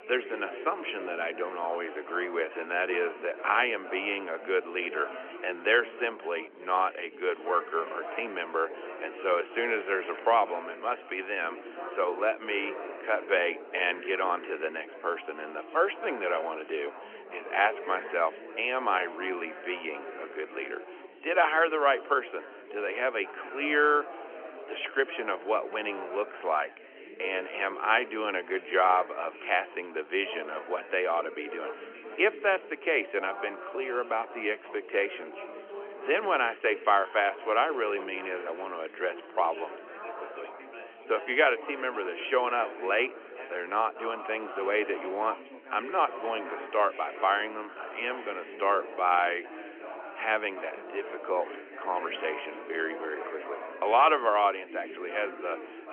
there's an assumption that I don't always agree with. And that is that I am being a good leader and they're simply not a good worker or team member. And so, as soon as there's a problem, it must be them. So, let me cut bait and get on to the next person. And the first thing that I want to do is ask myself Am I really being a good leader? Did I hire the right person? Do they have a clear description of what winning looks like? And am I doing a good job of casting the vision of what they ought to be doing? If that's the case, and I've been clear about the expectations, then when I say fire fast, what I really mean is I want to address problems quickly. So if you got a team member that's showing up late, they're not doing things the way that you want, I'm not going to start by firing them. I am going to start by having that difficult conversation very, very quickly. A lot of our audience actually has the